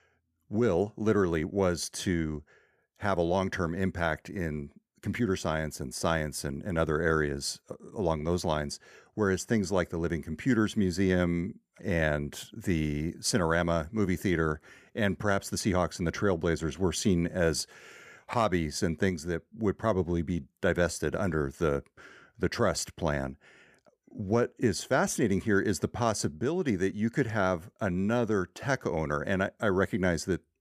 will literally was to have a long-term impact in computer science and science and, and other areas along those lines whereas things like the living computers museum and the cinerama movie theater and perhaps the seahawks and the trailblazers were seen as hobbies and things that would probably be divested under the, the trust plan what is fascinating here is the possibility that you could have another tech owner and i, I recognize that